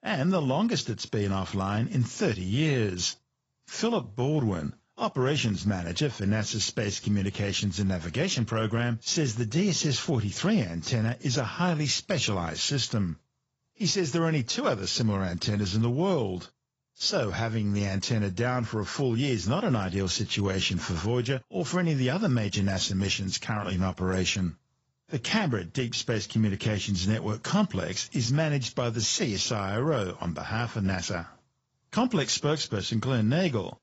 and the longest it's been offline in 30 years. Philip Baldwin. Operations manager for NASA's Space Communications and Navigation Program says the DSS43 antenna is a highly specialized system. He says there are only two other similar antennas in the world. So having the antenna down for a full year is not an ideal situation for Voyager or for any of the other major NASA missions currently in operation. The Canberra Deep Space Communications Network Complex is managed by the CSIRO on behalf of NASA. Complex spokesperson Glenn Nagel